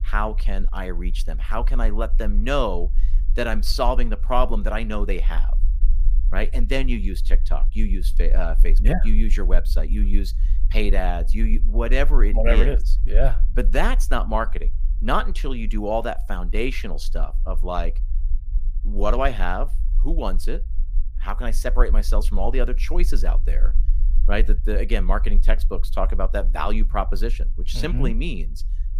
How can I reach them? How can I let them know that I'm solving the problem that I know they have? Right. And then you use TikTok, you use Fa- uh, Facebook, yeah. you use your website, you use paid ads, you whatever it, whatever is. it is. Yeah. But that's not marketing not until you do all that foundational stuff of like what do i have who wants it how can i separate myself from all the other choices out there right that the, again marketing textbooks talk about that value proposition which mm-hmm. simply means